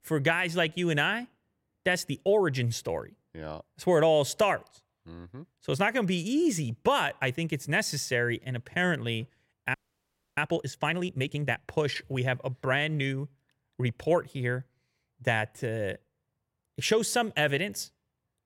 for guys like you and I, that's the origin story. Yeah. That's where it all starts. Mm-hmm. So it's not going to be easy, but I think it's necessary. And apparently, Apple is finally making that push. We have a brand new report here that uh, shows some evidence